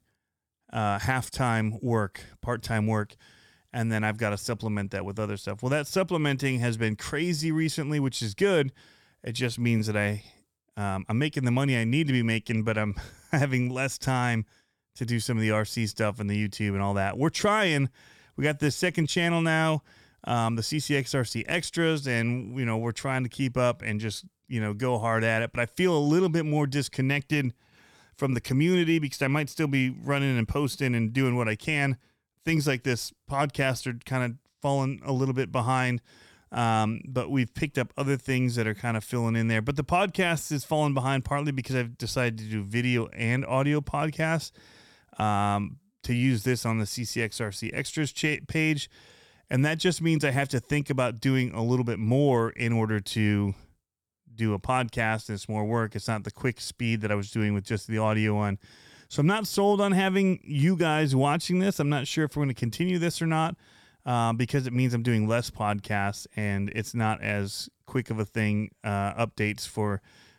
half time work, part time work. And then I've got to supplement that with other stuff. Well, that supplementing has been crazy recently, which is good. It just means that I um, I'm making the money I need to be making, but I'm having less time to do some of the RC stuff and the YouTube and all that. We're trying. We got this second channel now, um, the CCXRC Extras, and you know we're trying to keep up and just you know go hard at it. But I feel a little bit more disconnected from the community because I might still be running and posting and doing what I can. Things like this podcast are kind of fallen a little bit behind, um, but we've picked up other things that are kind of filling in there. But the podcast is fallen behind partly because I've decided to do video and audio podcasts um, to use this on the CCXRC Extras cha- page. And that just means I have to think about doing a little bit more in order to do a podcast. It's more work, it's not the quick speed that I was doing with just the audio on. So, I'm not sold on having you guys watching this. I'm not sure if we're going to continue this or not uh, because it means I'm doing less podcasts and it's not as quick of a thing, uh, updates for